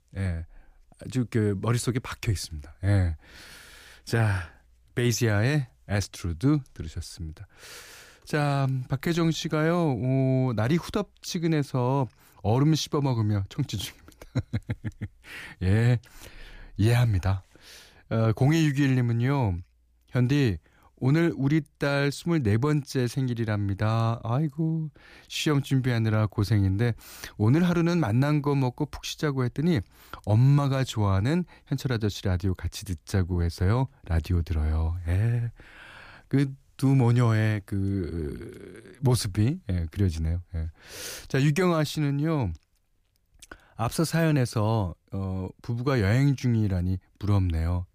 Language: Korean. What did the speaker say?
예, 아주 그 머릿속에 박혀 있습니다. 예. 자, 베이시아의 에스트루드 들으셨습니다. 자, 박혜정 씨가요, 오, 날이 후덥지근해서 얼음 씹어 먹으며 청취 중입니다. 예. 예, 합니다. 어, 0261님은요, 현디, 오늘 우리 딸 24번째 생일이랍니다. 아이고, 시험 준비하느라 고생인데, 오늘 하루는 맛난거 먹고 푹 쉬자고 했더니, 엄마가 좋아하는 현철 아저씨 라디오 같이 듣자고 해서요, 라디오 들어요. 그두 모녀의 그 모습이 그려지네요. 에이. 자, 유경아 씨는요, 앞서 사연에서, 어, 부부가 여행 중이라니 부럽네요.